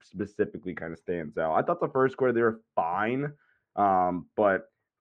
specifically kind of stands out i thought the first quarter they were fine um but